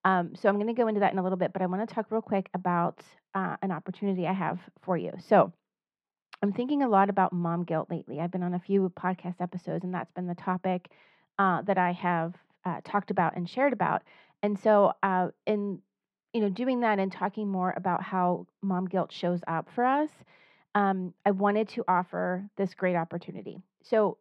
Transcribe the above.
Um, so, I'm going to go into that in a little bit, but I want to talk real quick about uh, an opportunity I have for you. So, I'm thinking a lot about mom guilt lately. I've been on a few podcast episodes, and that's been the topic uh, that I have uh, talked about and shared about. And so, uh, in you know, doing that and talking more about how mom guilt shows up for us, um, I wanted to offer this great opportunity. So,